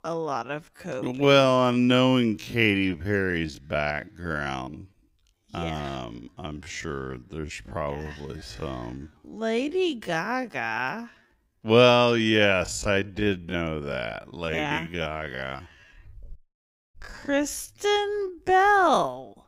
A lot of COVID. Well, I'm knowing Katy Perry's background. Yeah. um, I'm sure there's probably some. Lady Gaga. Well, yes, I did know that Lady yeah. Gaga. Kristen Bell.